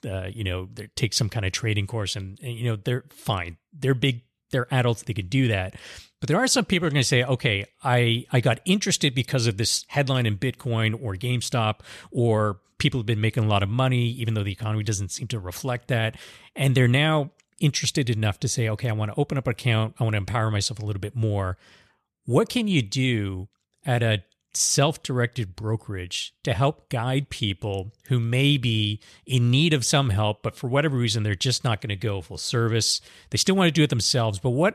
uh, you know they take some kind of trading course and, and you know they're fine they're big they're adults they could do that but there are some people who are gonna say okay I I got interested because of this headline in Bitcoin or GameStop or people have been making a lot of money even though the economy doesn't seem to reflect that and they're now, interested enough to say, okay, I want to open up an account. I want to empower myself a little bit more. What can you do at a self-directed brokerage to help guide people who may be in need of some help, but for whatever reason, they're just not going to go full service? They still want to do it themselves, but what,